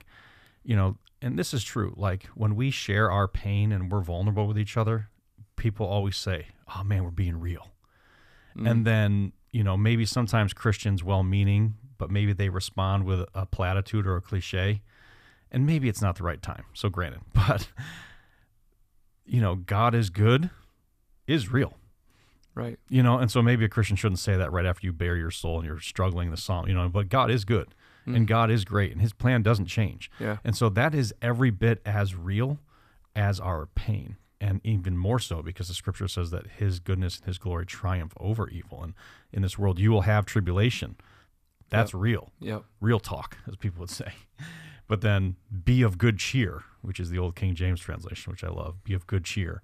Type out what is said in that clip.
you know, and this is true. Like, when we share our pain and we're vulnerable with each other people always say oh man we're being real mm. and then you know maybe sometimes christians well meaning but maybe they respond with a platitude or a cliche and maybe it's not the right time so granted but you know god is good is real right you know and so maybe a christian shouldn't say that right after you bare your soul and you're struggling in the song you know but god is good mm. and god is great and his plan doesn't change yeah. and so that is every bit as real as our pain and even more so because the scripture says that his goodness and his glory triumph over evil and in this world you will have tribulation. That's yep. real. Yeah. Real talk, as people would say. But then be of good cheer, which is the old King James translation, which I love, be of good cheer.